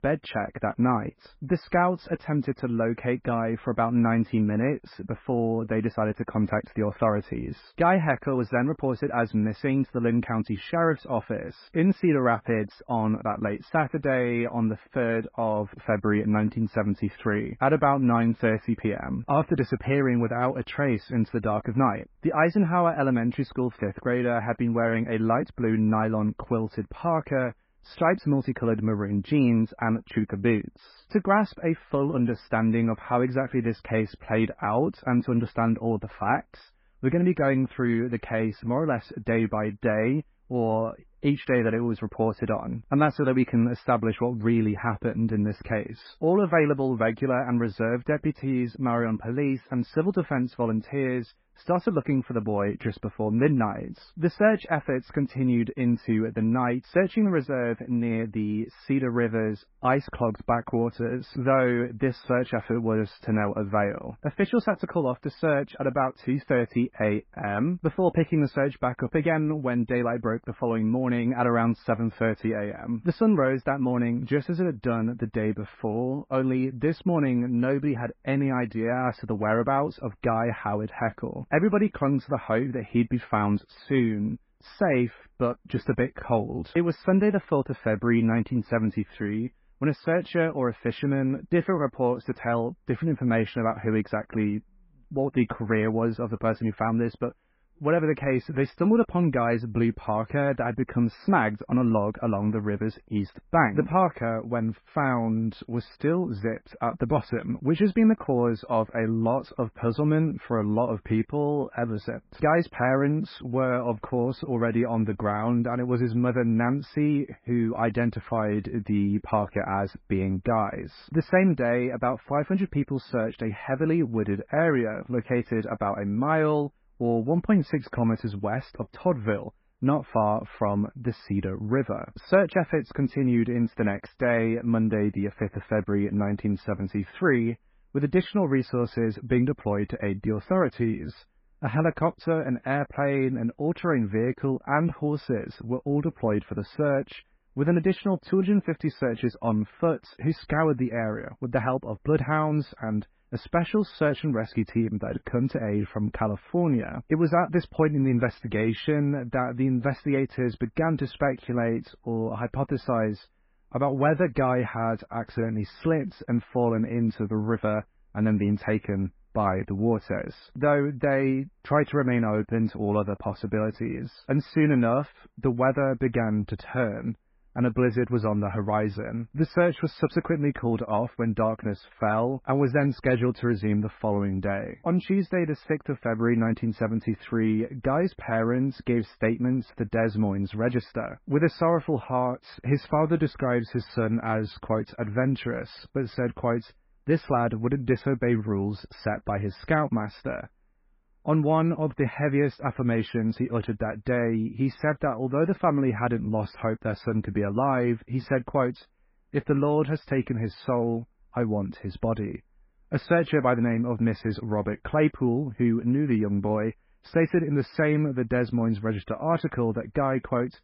bed check that night. The scouts attempted to locate Guy for about 90 minutes before they decided to contact the authorities. Guy Hecker was then reported as missing to the Lynn County Sheriff's Office in Cedar Rapids on that late Saturday on the third of February nineteen. 19- 73, at about 9.30pm after disappearing without a trace into the dark of night the eisenhower elementary school 5th grader had been wearing a light blue nylon quilted parka striped multicolored maroon jeans and chuka boots to grasp a full understanding of how exactly this case played out and to understand all the facts we're going to be going through the case more or less day by day or each day that it was reported on, and that's so that we can establish what really happened in this case. all available regular and reserve deputies, marion police and civil defence volunteers, started looking for the boy just before midnight. the search efforts continued into the night, searching the reserve near the cedar rivers ice-clogged backwaters, though this search effort was to no avail. officials had to call off the search at about 2.30am, before picking the search back up again when daylight broke. The following morning, at around 7:30 a.m., the sun rose that morning just as it had done the day before. Only this morning, nobody had any idea as to the whereabouts of Guy Howard Heckle. Everybody clung to the hope that he'd be found soon, safe but just a bit cold. It was Sunday, the 4th of February, 1973, when a searcher or a fisherman—different reports to tell, different information about who exactly, what the career was of the person who found this, but. Whatever the case, they stumbled upon Guy's blue parka that had become snagged on a log along the river's east bank. The parka, when found, was still zipped at the bottom, which has been the cause of a lot of puzzlement for a lot of people ever since. Guy's parents were, of course, already on the ground, and it was his mother, Nancy, who identified the parka as being Guy's. The same day, about 500 people searched a heavily wooded area located about a mile. Or 1.6 kilometers west of Toddville, not far from the Cedar River. Search efforts continued into the next day, Monday, the 5th of February 1973, with additional resources being deployed to aid the authorities. A helicopter, an airplane, an all terrain vehicle, and horses were all deployed for the search. With an additional 250 searches on foot who scoured the area with the help of bloodhounds and a special search and rescue team that had come to aid from California it was at this point in the investigation that the investigators began to speculate or hypothesize about whether guy had accidentally slipped and fallen into the river and then been taken by the waters though they tried to remain open to all other possibilities and soon enough the weather began to turn and a blizzard was on the horizon. The search was subsequently called off when darkness fell and was then scheduled to resume the following day. On Tuesday, the 6th of February 1973, Guy's parents gave statements to Des Moines Register. With a sorrowful heart, his father describes his son as, quote, adventurous, but said, quote, this lad wouldn't disobey rules set by his scoutmaster. On one of the heaviest affirmations he uttered that day, he said that although the family hadn't lost hope their son could be alive, he said, quote, "If the Lord has taken his soul, I want his body." A searcher by the name of Mrs. Robert Claypool, who knew the young boy, stated in the same of the Des Moines Register article that Guy quote,